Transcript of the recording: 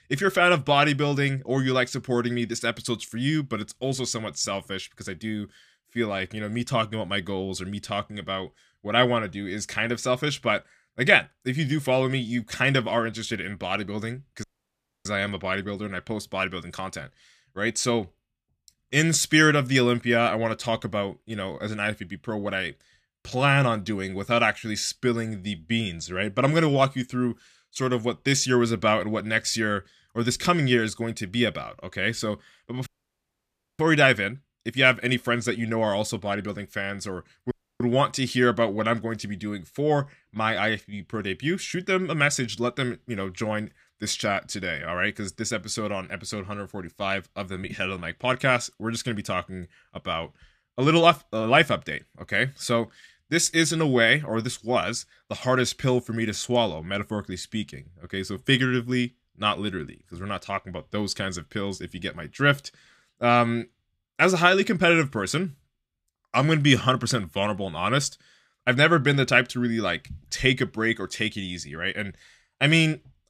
if you're a fan of bodybuilding or you like supporting me, this episode's for you, but it's also somewhat selfish because I do feel like, you know, me talking about my goals or me talking about what I want to do is kind of selfish, but again, if you do follow me, you kind of are interested in bodybuilding because I am a bodybuilder and I post bodybuilding content, right? So, in spirit of the Olympia, I want to talk about, you know, as an IFBB pro, what I plan on doing without actually spilling the beans, right? But I'm gonna walk you through sort of what this year was about and what next year or this coming year is going to be about. Okay, so but before we dive in. If you have any friends that you know are also bodybuilding fans or would want to hear about what I'm going to be doing for my IFB Pro debut, shoot them a message. Let them, you know, join this chat today. All right. Because this episode on episode 145 of the Meathead of the Mike podcast, we're just going to be talking about a little life update. Okay. So this is, in a way, or this was the hardest pill for me to swallow, metaphorically speaking. Okay. So figuratively, not literally, because we're not talking about those kinds of pills if you get my drift. Um, as a highly competitive person, I'm going to be 100% vulnerable and honest. I've never been the type to really like take a break or take it easy, right? And I mean,